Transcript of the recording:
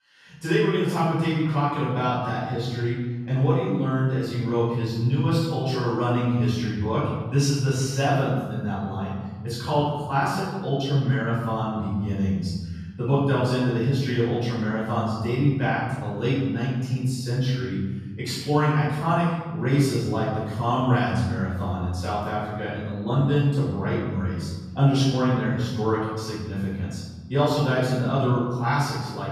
Today, we're going to talk with Davy Crockett about that history and what he learned as he wrote his newest ultra running history book. This is the seventh in that line. It's called Classic Ultra Marathon Beginnings. The book delves into the history of ultra marathons dating back to the late 19th century, exploring iconic races like the Comrades Marathon in South Africa and the London to Brighton race, underscoring their historic significance. He also dives into other classics